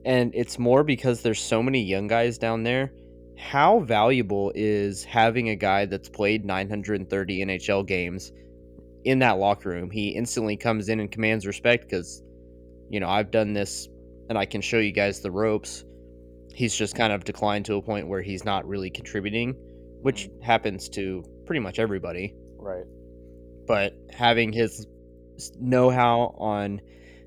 and it's more because there's so many young guys down there. How valuable is having a guy that's played 930 NHL games in that locker room? He instantly comes in and commands respect because, you know, I've done this and I can show you guys the ropes. He's just kind of declined to a point where he's not really contributing, which mm. happens to pretty much everybody. Right. But having his know how on